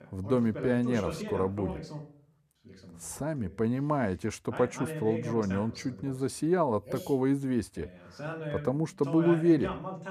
в доме пионеров скоро будет сами понимаете что почувствовал джонни он чуть не засиял от такого известия потому что был уверен